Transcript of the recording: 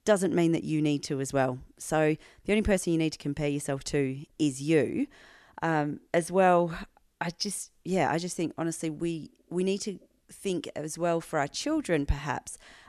doesn't mean that you need to as well. So the only person you need to compare yourself to is you. Um, as well, I just yeah, I just think honestly we we need to think as well for our children perhaps